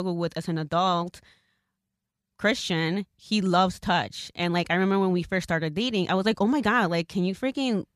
with as an adult christian he loves touch and like i remember when we first started dating i was like oh my god like can you freaking